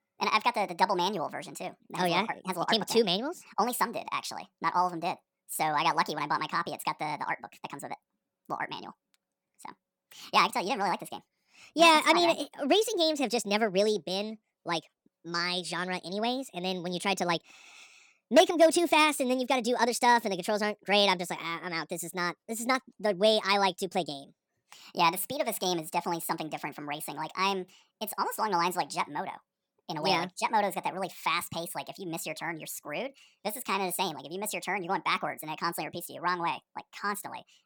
And I've got the the double manual version too. That has oh a yeah, art, has a little it art came book with two manuals. Only some did actually. Not all of them did. So I got lucky when I bought my copy. It's got the the art book that comes with it, little art manual. So. Yeah, I can tell you, you didn't really like this game. Yeah, I mean it, racing games have just never really been like my genre anyways and then when you try to like make them go too fast and then you've got to do other stuff and the controls aren't great. I'm just like ah, I'm out. This is not this is not the way I like to play game. Yeah, the speed of this game is definitely something different from racing. Like I'm it's almost along the lines of like jet moto in a way yeah. like jet moto has got that really fast pace like if you miss your turn you're screwed this is kind of the same like if you miss your turn you're going backwards and it constantly repeats to you wrong way like constantly